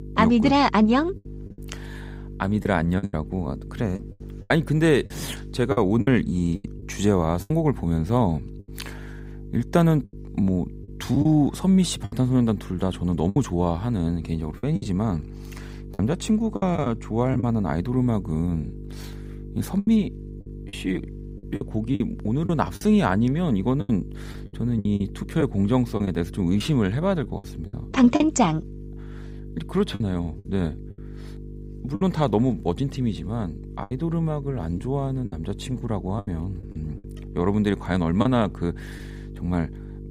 아미들아 안녕. 아미들아 안녕이라고 아, 그래. 아니 근데 제가 오늘 이 주제와 선곡을 보면서 일단은 뭐. 두 선미 씨 방탄소년단 둘다 저는 너무 좋아하는 개인적으로 팬이지만 남자친구가 좋아할 만한 아이돌 음악은 이 선미 씨의 곡이 오늘은 압승이 아니면 이거는 저는 이 투표의 공정성에 대해서 좀 의심을 해봐야 될것 같습니다. 방탄짱 그렇잖아요. 네. 물론 다 너무 멋진 팀이지만 아이돌 음악을 안 좋아하는 남자친구라고 하면 음 여러분들이 과연 얼마나 그 정말